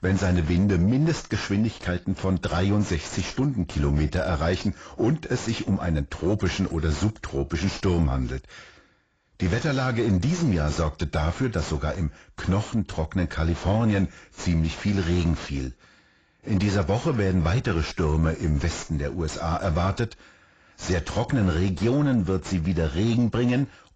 wenn seine Winde Mindestgeschwindigkeiten von 63 Stundenkilometer erreichen und es sich um einen tropischen oder subtropischen Sturm handelt. Die Wetterlage in diesem Jahr sorgte dafür, dass sogar im knochentrockenen Kalifornien ziemlich viel Regen fiel. In dieser Woche werden weitere Stürme im Westen der USA erwartet. Sehr trockenen Regionen wird sie wieder Regen bringen